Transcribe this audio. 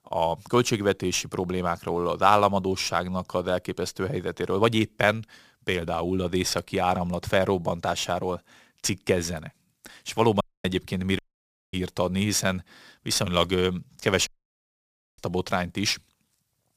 a költségvetési problémákról, az államadóságnak a elképesztő helyzetéről, vagy éppen például az északi áramlat felrobbantásáról cikkezzene. És valóban lenne egyébként miről hírt adni, hiszen viszonylag kevesen azt a botrányt is,